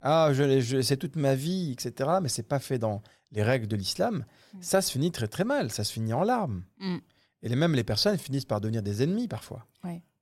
Ah, je, je c'est toute ma vie, etc. Mais ce n'est pas fait dans les règles de l'islam. Mm. Ça se finit très très mal, ça se finit en larmes. Mm. Et même les personnes finissent par devenir des ennemis parfois. Oui.